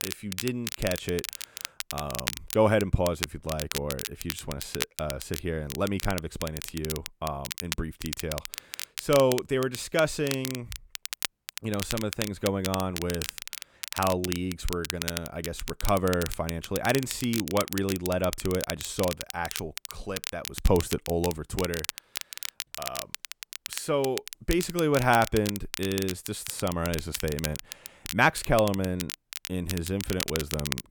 if you didn't catch it, um, go ahead and pause if you'd like, or if you just want to sit uh, sit here and let me kind of explain it to you um, in brief detail. So, they were discussing. You know some of the things going on with how leagues were gonna I guess recover financially. I didn't see what really led up to it. I just saw the actual clip that was posted all over Twitter um, so basically what happened is just to summarize the statement, Max Kellerman, in his infinite wisdom